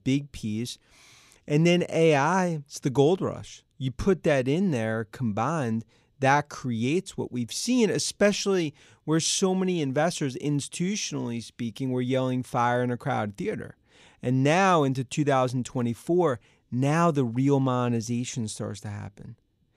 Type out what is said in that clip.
big piece. And then AI, it's the gold rush. You put that in there combined that creates what we've seen, especially where so many investors, institutionally speaking, were yelling fire in a crowd theater. And now into 2024, now the real monetization starts to happen.